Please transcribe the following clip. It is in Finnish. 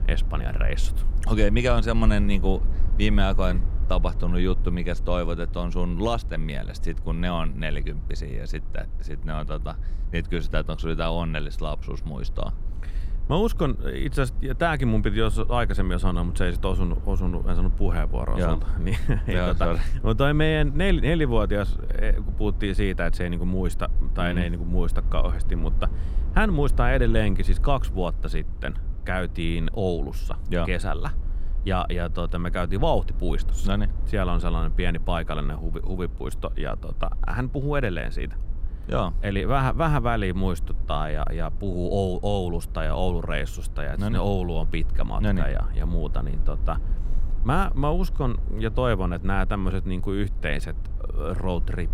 Espanjan reissut. Okei, mikä on semmoinen niin viime aikoina tapahtunut juttu, mikä sä toivot, että on sun lasten mielestä, sit kun ne on nelikymppisiä ja sitten sit ne niitä tota, kysytään, että onko sulla jotain onnellista lapsuusmuistoa? Mä uskon itse ja tämäkin mun piti jos aikaisemmin jo sanoa, mutta se ei sit osunut, osunut, en puheenvuoroa niin, mutta meidän nel, nelivuotias, kun puhuttiin siitä, että se ei niinku muista, tai mm. ei niinku muista kauheasti, mutta hän muistaa edelleenkin, siis kaksi vuotta sitten käytiin Oulussa Joo. kesällä. Ja, ja tota, me käytiin vauhtipuistossa. No niin. Siellä on sellainen pieni paikallinen huvi, huvipuisto ja tota, hän puhuu edelleen siitä. Joo. Eli vähän, vähän väliin muistuttaa ja, ja, puhuu Oulusta ja Oulun reissusta ja no niin. että ne Oulu on pitkä matka no niin. ja, ja, muuta. Niin tota, mä, mä, uskon ja toivon, että nämä tämmöiset niin yhteiset road